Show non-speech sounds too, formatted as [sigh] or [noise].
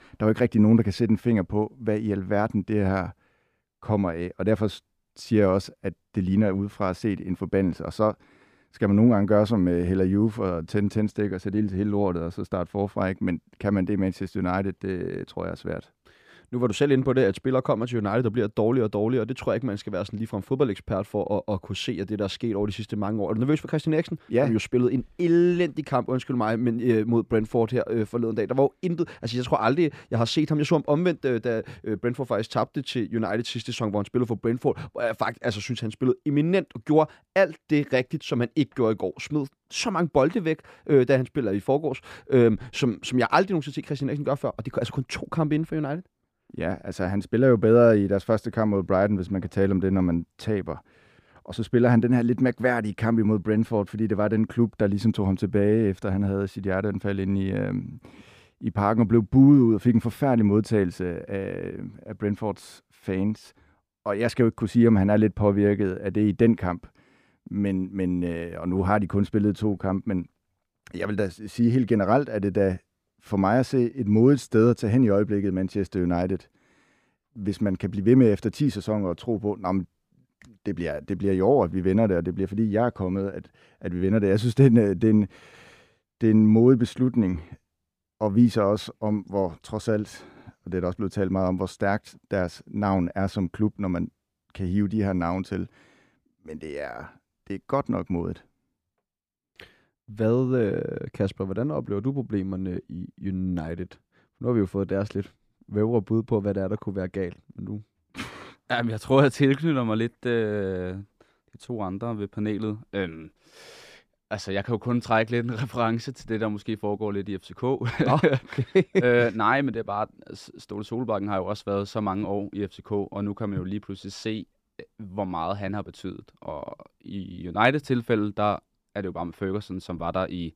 er jo ikke rigtig nogen, der kan sætte en finger på, hvad i alverden det her kommer af. Og derfor siger jeg også, at det ligner ud fra at have set en forbindelse, Og så skal man nogle gange gøre som Heller Juve og tænde tændstik og sætte ild til hele lortet og så starte forfra? Ikke? Men kan man det med Manchester United? Det tror jeg er svært. Nu var du selv inde på det, at spillere kommer til United, der bliver dårligere og dårligere, og det tror jeg ikke, man skal være sådan en fodboldekspert for at, at, kunne se, at det der er sket over de sidste mange år. Er du nervøs for Christian Eriksen? Ja. Yeah. Han jo spillet en elendig kamp, undskyld mig, men, mod Brentford her øh, forleden dag. Der var jo intet, altså jeg tror aldrig, jeg har set ham. Jeg så ham omvendt, øh, da Brentford faktisk tabte til United sidste sæson, hvor han spillede for Brentford, hvor jeg faktisk altså, synes, han spillede eminent og gjorde alt det rigtigt, som han ikke gjorde i går. Smid så mange bolde væk, øh, da han spillede i forgårs, øh, som, som, jeg aldrig nogensinde set Christian Eriksen gøre før. Og det er altså kun to kampe inden for United. Ja, altså han spiller jo bedre i deres første kamp mod Brighton, hvis man kan tale om det, når man taber. Og så spiller han den her lidt mærkværdige kamp imod Brentford, fordi det var den klub, der ligesom tog ham tilbage, efter han havde sit hjerteanfald ind i, øhm, i parken og blev buet ud og fik en forfærdelig modtagelse af, af Brentfords fans. Og jeg skal jo ikke kunne sige, om han er lidt påvirket af det i den kamp. Men, men øh, og nu har de kun spillet to kampe, men jeg vil da sige helt generelt, at det da for mig at se et modigt sted at tage hen i øjeblikket Manchester United, hvis man kan blive ved med efter 10 sæsoner og tro på, at det, bliver, det bliver i år, at vi vinder det, og det bliver fordi jeg er kommet, at, at vi vinder det. Jeg synes, det er en, det er en, det er en modig beslutning og viser også om, hvor trods alt, og det er også blevet talt meget om, hvor stærkt deres navn er som klub, når man kan hive de her navn til. Men det er, det er godt nok modigt. Hvad, Kasper, hvordan oplever du problemerne i United? Nu har vi jo fået deres lidt vævre bud på, hvad der er, der kunne være galt nu. Jamen, jeg tror, jeg tilknytter mig lidt øh, de to andre ved panelet. Øhm, altså, jeg kan jo kun trække lidt en reference til det, der måske foregår lidt i FCK. Okay. [laughs] øh, nej, men det er bare, Stolte Solbakken har jo også været så mange år i FCK, og nu kan man jo lige pludselig se, hvor meget han har betydet. Og i united tilfælde der er det jo bare med Ferguson, som var der i